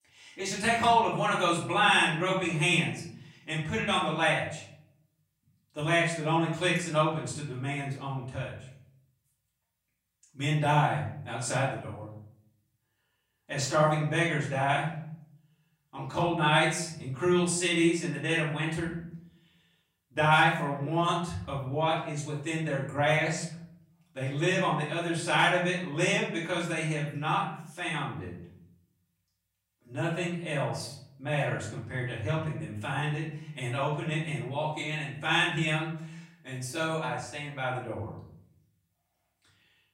is to take hold of one of those blind, groping hands and put it on the latch. The latch that only clicks and opens to the man's own touch. Men die outside the door, as starving beggars die on cold nights in cruel cities in the dead of winter, die for want of what is within their grasp. They live on the other side of it, live because they have not found it. Nothing else. Matters compared to helping them find it and open it and walk in and find Him. And so I stand by the door.